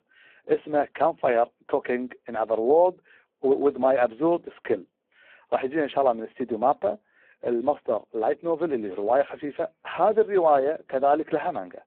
اسمه كامفاير فاير كوكينج ان اذر وورلد وذ ماي ابزورد سكيل راح يجينا ان شاء الله من استديو مابا المصدر لايت نوفل اللي هي روايه خفيفه هذه الروايه كذلك لها مانجا